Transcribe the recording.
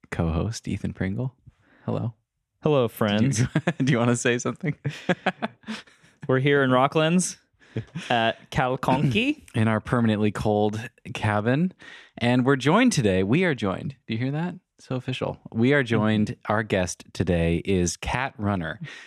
co-host, Ethan Pringle. Hello. Hello, friends. You, do you want to say something? we're here in Rocklands at Kalkonki, in our permanently cold cabin, And we're joined today. We are joined. Do you hear that? So official. We are joined. Our guest today is Cat Runner.